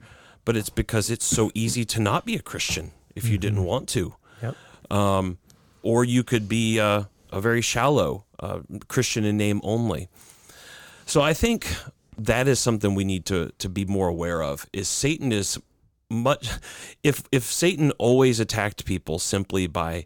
but it's because it's so easy to not be a Christian if you mm-hmm. didn't want to. Yep. Um, or you could be a, a very shallow uh, Christian in name only. So I think that is something we need to, to be more aware of is Satan is much if if Satan always attacked people simply by